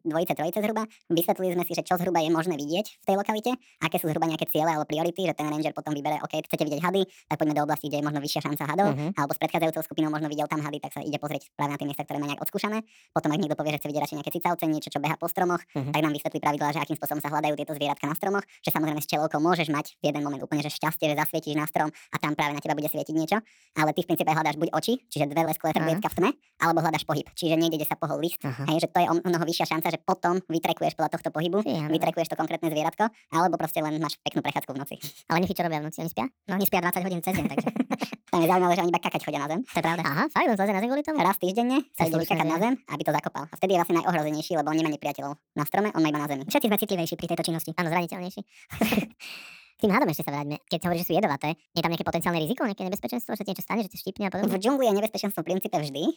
dvojice, trojice zhruba. Vysvetlili sme si, že čo zhruba je možné vidieť v tej lokalite, aké sú zhruba nejaké ciele alebo priority, že ten ranger potom vybere, OK, chcete vidieť hady, tak poďme do oblasti, kde je možno vyššia šanca hadov, mm-hmm. alebo s predchádzajúcou skupinou možno videl tam hady, tak sa ide pozrieť práve na tie miesta, ktoré má nejak odskúšané. Potom, ak niekto povie, že chce vidieť radšej nejaké cicavce, niečo čo beha po stromoch, uh-huh. tak nám vysvetlí pravidlá, že akým spôsobom sa hľadajú tieto zvieratka na stromoch. Že samozrejme s čelovkou môžeš mať v jeden moment úplne že šťastie, že zasvietíš na strom a tam práve na teba bude svietiť niečo. Ale ty v princípe hľadáš buď oči, čiže dve lesklé uh-huh. trvietka v tme alebo hľadáš pohyb. Čiže niekde, kde sa pohol list, je, že to je o om- mnoho vyššia šanca, že potom vytrekuješ podľa tohto pohybu, Fijan, vytrekuješ to konkrétne zvieratko, alebo proste len máš peknú prechádzku v noci. Ale ňuchy čo robia v noci? Oni spia? No oni spia 20 hodín cez deň, takže. Tam je zaujímavé, že oni iba kakať chodia na zem. To je pravda. Aha, fakt? On zleze na zem kvôli tomu? Raz týždenne to sa ide na zem, aby to zakopal. A vtedy je vlastne najohrozenejší, lebo on nemá nepriateľov na strome, on má iba na zemi. Všetci sme citlivejší pri tejto činnosti. Áno, zraniteľnejší. K tým hádom ešte sa vráťme. Keď hovorí, že sú jedovaté, nie je tam nejaké potenciálne riziko, nejaké nebezpečenstvo, že sa ti niečo stane, že ťa štípne a podobne? V džungli je nebezpečenstvo v princípe vždy,